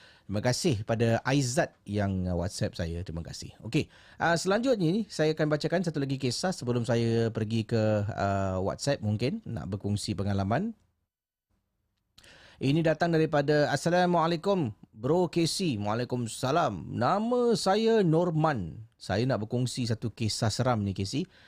Terima kasih pada Aizat yang WhatsApp saya. Terima kasih. Okey. selanjutnya ni saya akan bacakan satu lagi kisah sebelum saya pergi ke WhatsApp mungkin nak berkongsi pengalaman. Ini datang daripada Assalamualaikum Bro KC. Waalaikumsalam. Nama saya Norman. Saya nak berkongsi satu kisah seram ni KC.